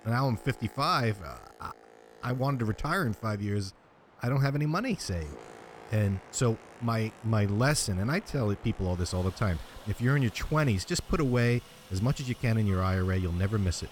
now i'm 55 uh, i wanted to retire in five years i don't have any money saved and so my my lesson and i tell people all this all the time if you're in your 20s just put away as much as you can in your ira you'll never miss it